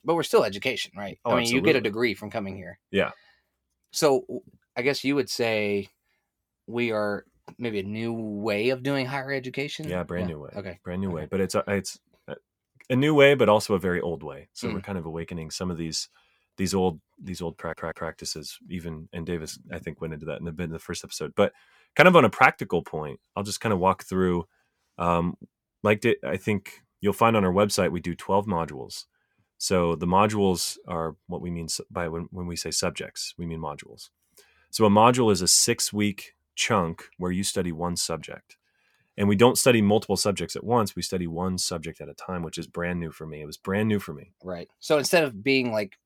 But we're still education, right? Oh, I mean, absolutely. you get a degree from coming here. Yeah. So I guess you would say we are maybe a new way of doing higher education. Yeah, brand yeah. new way. Okay. Brand new okay. way, but it's it's a new way, but also a very old way. So mm. we're kind of awakening some of these. These old, these old practices, even, and Davis, I think, went into that in the, in the first episode. But kind of on a practical point, I'll just kind of walk through. Um, like, to, I think you'll find on our website, we do 12 modules. So the modules are what we mean by when, when we say subjects, we mean modules. So a module is a six week chunk where you study one subject and we don't study multiple subjects at once we study one subject at a time which is brand new for me it was brand new for me right so instead of being like